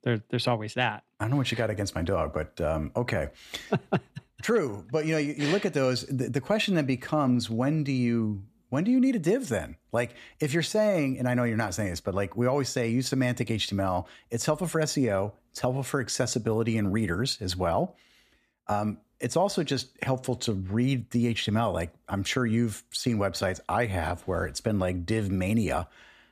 there, there's always that i don't know what you got against my dog but um, okay true but you know you, you look at those the, the question then becomes when do you when do you need a div then like if you're saying and i know you're not saying this but like we always say use semantic html it's helpful for seo it's helpful for accessibility and readers as well um, it's also just helpful to read the HTML. Like I'm sure you've seen websites. I have where it's been like div mania, uh,